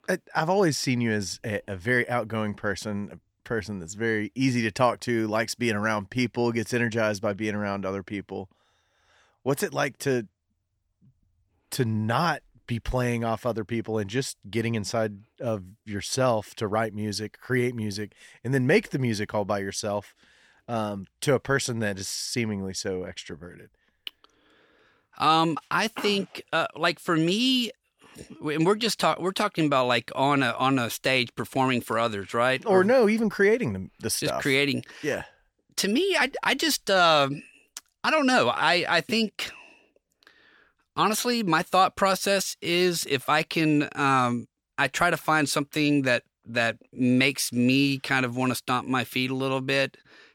I've always seen you as a, a very outgoing person, a person that's very easy to talk to, likes being around people, gets energized by being around other people. What's it like to to not be playing off other people and just getting inside of yourself to write music, create music and then make the music all by yourself um, to a person that is seemingly so extroverted? Um I think uh, like for me and we're just talking. We're talking about like on a, on a stage performing for others, right? Or, or no, even creating the, the just stuff. Just creating. Yeah. To me, I, I just uh, I don't know. I I think honestly, my thought process is if I can, um, I try to find something that that makes me kind of want to stomp my feet a little bit,